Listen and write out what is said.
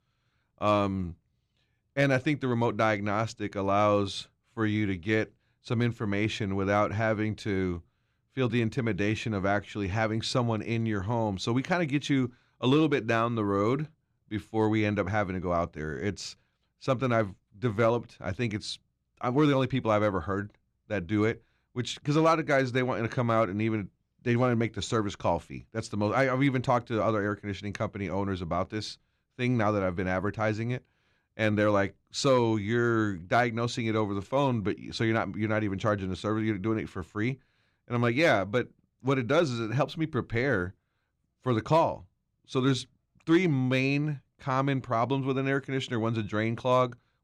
Um, sure. And I think the remote diagnostic allows for you to get some information without having to. Feel the intimidation of actually having someone in your home, so we kind of get you a little bit down the road before we end up having to go out there. It's something I've developed. I think it's we're the only people I've ever heard that do it. Which because a lot of guys they want to come out and even they want to make the service call fee. That's the most I, I've even talked to other air conditioning company owners about this thing now that I've been advertising it, and they're like, so you're diagnosing it over the phone, but so you're not you're not even charging the service. You're doing it for free. And I'm like, yeah, but what it does is it helps me prepare for the call. So there's three main common problems with an air conditioner: one's a drain clog,